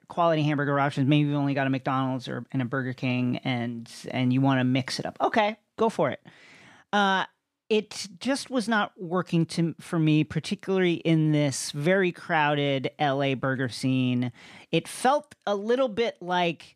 Quality hamburger options. Maybe you've only got a McDonald's or and a Burger King, and and you want to mix it up. Okay, go for it. Uh, it just was not working to for me, particularly in this very crowded LA burger scene. It felt a little bit like.